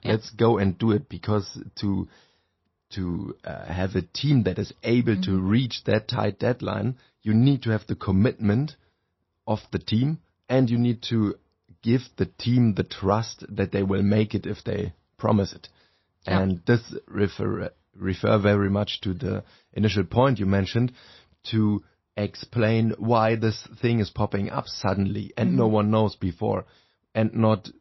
let's yeah. go and do it because to, to uh, have a team that is able mm-hmm. to reach that tight deadline you need to have the commitment of the team and you need to give the team the trust that they will make it if they promise it and yep. this refer refer very much to the initial point you mentioned to explain why this thing is popping up suddenly and mm-hmm. no one knows before and not